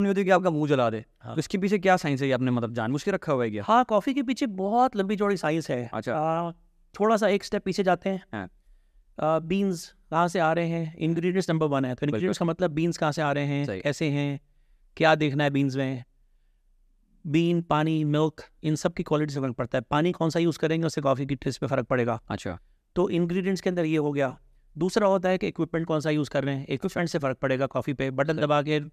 होती कि आपका मुंह जला दे हाँ। तो इसके पीछे क्या साइंस है आपने मतलब जान में रखा हुआ है क्या हाँ कॉफ़ी के पीछे बहुत लंबी जोड़ी साइंस है अच्छा थोड़ा सा एक स्टेप पीछे जाते हैं बीन्स कहाँ से आ रहे हैं इन्ग्रीडियंट्स नंबर है तो इंग्रेडिएंट्स का मतलब बीन्स कहाँ से आ रहे हैं ऐसे हैं क्या देखना है बीन्स में बीन पानी मिल्क इन सब की क्वालिटी से फर्क पड़ता है पानी कौन सा यूज़ करेंगे उससे कॉफ़ी की टेस्ट पे फर्क पड़ेगा अच्छा तो इंग्रेडिएंट्स के अंदर ये हो गया दूसरा होता है कि इक्विपमेंट कौन सा यूज कर रहे हैं इक्विपमेंट से फर्क पड़ेगा कॉफ़ी पे बटन दबा के